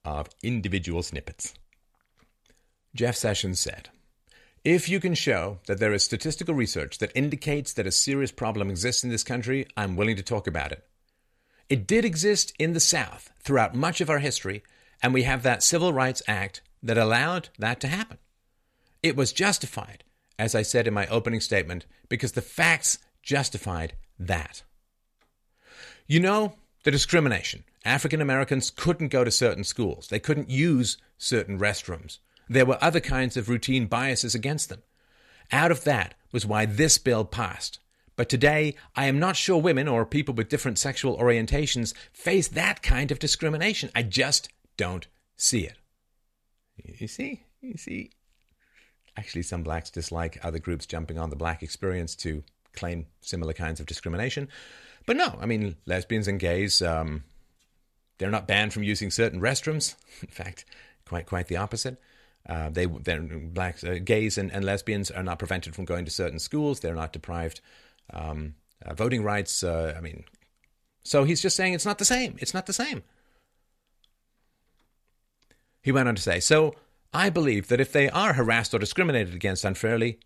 of individual snippets. Jeff Sessions said, If you can show that there is statistical research that indicates that a serious problem exists in this country, I'm willing to talk about it. It did exist in the South throughout much of our history, and we have that Civil Rights Act that allowed that to happen. It was justified, as I said in my opening statement, because the facts justified that. You know, the discrimination African Americans couldn't go to certain schools, they couldn't use certain restrooms. There were other kinds of routine biases against them. Out of that was why this bill passed. But today, I am not sure women or people with different sexual orientations face that kind of discrimination. I just don't see it. You see, you see. Actually, some blacks dislike other groups jumping on the black experience to claim similar kinds of discrimination. But no, I mean, lesbians and gays—they're um, not banned from using certain restrooms. In fact, quite, quite the opposite. Uh, they, then, blacks, uh, gays, and, and lesbians are not prevented from going to certain schools. They're not deprived um, uh, voting rights. Uh, I mean, so he's just saying it's not the same. It's not the same. He went on to say, "So I believe that if they are harassed or discriminated against unfairly,